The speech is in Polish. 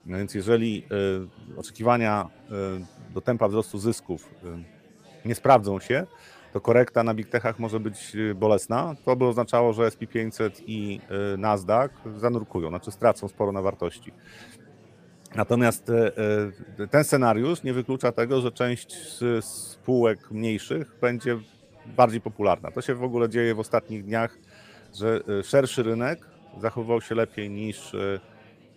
No więc jeżeli oczekiwania do tempa wzrostu zysków nie sprawdzą się, to korekta na big techach może być bolesna, to by oznaczało, że S&P 500 i Nasdaq zanurkują, znaczy stracą sporo na wartości. Natomiast ten scenariusz nie wyklucza tego, że część spółek mniejszych będzie bardziej popularna. To się w ogóle dzieje w ostatnich dniach, że szerszy rynek zachował się lepiej niż